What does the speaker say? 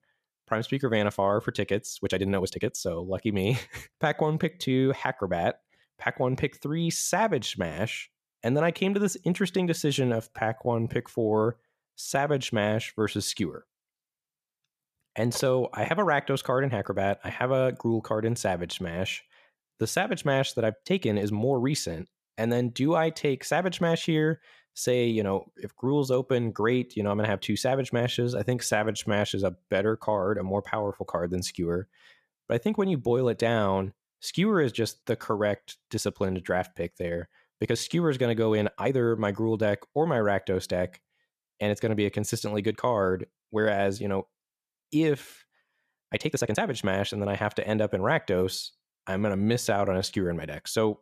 Prime speaker vanifar for tickets, which I didn't know was tickets, so lucky me. pack one pick two, Hackerbat. Pack one pick three, Savage Smash. And then I came to this interesting decision of pack one pick four, Savage Smash versus Skewer. And so I have a Rakdos card in Hackerbat. I have a Gruel card in Savage Smash. The Savage Smash that I've taken is more recent. And then do I take Savage Smash here? Say, you know, if Gruel's open, great. You know, I'm going to have two Savage Mashes. I think Savage Mash is a better card, a more powerful card than Skewer. But I think when you boil it down, Skewer is just the correct disciplined draft pick there because Skewer is going to go in either my Gruel deck or my Rakdos deck, and it's going to be a consistently good card. Whereas, you know, if I take the second Savage Mash and then I have to end up in Rakdos, I'm going to miss out on a skewer in my deck. So